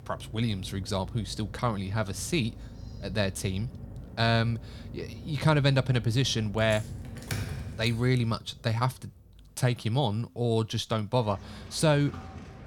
perhaps williams for example who still currently have a seat at their team, um, you, you kind of end up in a position where they really much they have to take him on or just don't bother. So